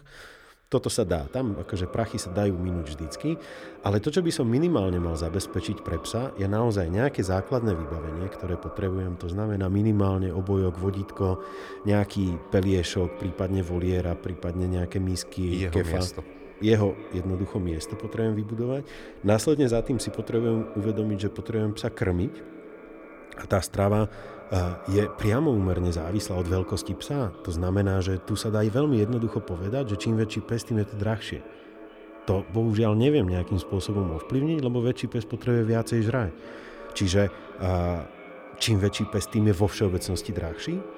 Toto sa dá. Tam akože prachy sa dajú minúť vždycky. Ale to, čo by som minimálne mal zabezpečiť pre psa, je naozaj nejaké základné vybavenie, ktoré potrebujem. To znamená minimálne obojok, vodítko, nejaký peliešok, prípadne voliera, prípadne nejaké misky. Jeho kefa, Jeho jednoducho miesto potrebujem vybudovať. Následne za tým si potrebujem uvedomiť, že potrebujem psa krmiť. A tá strava je priamo úmerne závislá od veľkosti psa. To znamená, že tu sa dá aj veľmi jednoducho povedať, že čím väčší pes, tým je to drahšie. To bohužiaľ neviem nejakým spôsobom ovplyvniť, lebo väčší pes potrebuje viacej žrať. Čiže čím väčší pes, tým je vo všeobecnosti drahší.